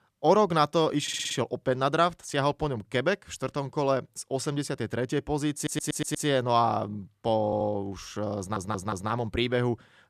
O rok na to išiel opäť na draft, siahal po ňom Quebec v 4. kole z 83. pozície, no a po už známom príbehu